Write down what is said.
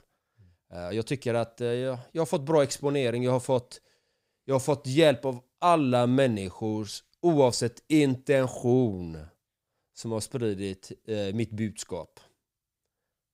Jag tycker att jag, jag har fått bra exponering. Jag har fått, jag har fått hjälp av alla människor, oavsett intention som har spridit mitt budskap